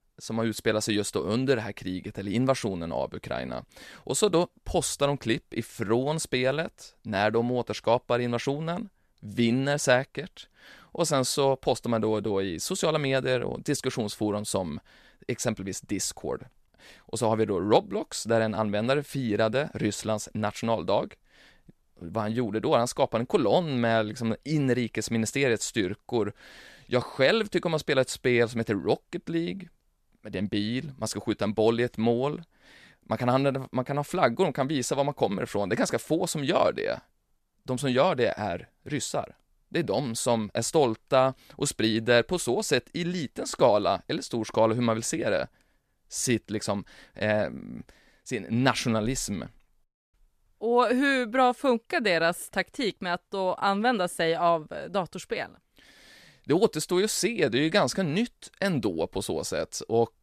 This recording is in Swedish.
som har utspelat sig just då under det här kriget eller invasionen av Ukraina. Och så då postar de klipp ifrån spelet när de återskapar invasionen vinner säkert och sen så postar man då då i sociala medier och diskussionsforum som exempelvis Discord. Och så har vi då Roblox där en användare firade Rysslands nationaldag. Vad han gjorde då? Han skapade en kolonn med liksom inrikesministeriets styrkor. Jag själv tycker om att spela ett spel som heter Rocket League. Det är en bil, man ska skjuta en boll i ett mål. Man kan, handla, man kan ha flaggor, man kan visa var man kommer ifrån. Det är ganska få som gör det. De som gör det är ryssar. Det är de som är stolta och sprider på så sätt i liten skala, eller stor skala, hur man vill se det, sitt liksom, eh, sin nationalism. Och hur bra funkar deras taktik med att använda sig av datorspel? Det återstår ju att se. Det är ju ganska nytt ändå på så sätt. Och,